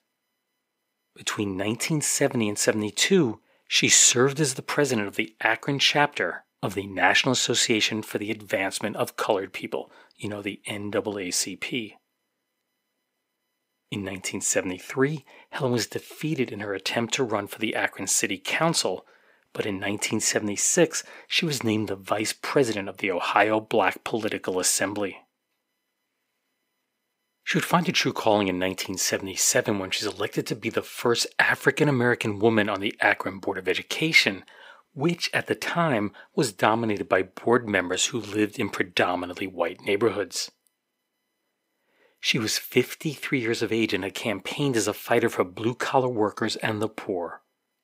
Between 1970 and 72, she served as the president of the Akron chapter of the National Association for the Advancement of Colored People, you know, the NAACP. In 1973, Helen was defeated in her attempt to run for the Akron City Council. But in 1976, she was named the vice president of the Ohio Black Political Assembly. She would find a true calling in 1977 when she was elected to be the first African American woman on the Akron Board of Education, which at the time was dominated by board members who lived in predominantly white neighborhoods. She was 53 years of age and had campaigned as a fighter for blue collar workers and the poor.